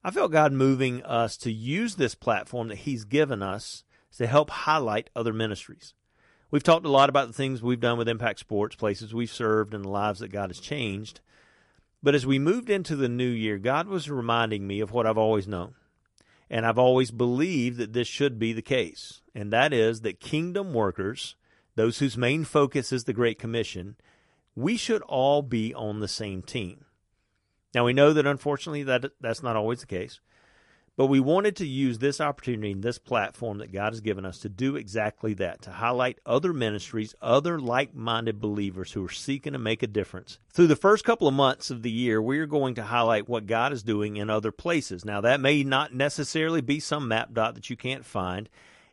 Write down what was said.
I felt God moving us to use this platform that He's given us to help highlight other ministries. We've talked a lot about the things we've done with Impact Sports, places we've served, and the lives that God has changed. But as we moved into the new year, God was reminding me of what I've always known. And I've always believed that this should be the case. And that is that kingdom workers, those whose main focus is the Great Commission, we should all be on the same team. Now, we know that unfortunately that, that's not always the case. But we wanted to use this opportunity and this platform that God has given us to do exactly that, to highlight other ministries, other like minded believers who are seeking to make a difference. Through the first couple of months of the year, we are going to highlight what God is doing in other places. Now, that may not necessarily be some map dot that you can't find,